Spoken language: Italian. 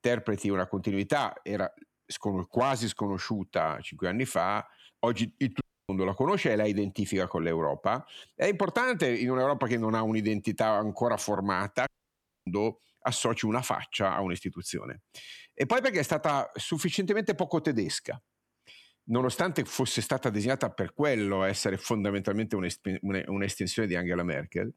una continuità, era scono- quasi sconosciuta cinque anni fa, oggi tutto mondo la conosce e la identifica con l'Europa. È importante in un'Europa che non ha un'identità ancora formata, mondo associ una faccia a un'istituzione. E poi perché è stata sufficientemente poco tedesca nonostante fosse stata designata per quello essere fondamentalmente un'estensione di Angela Merkel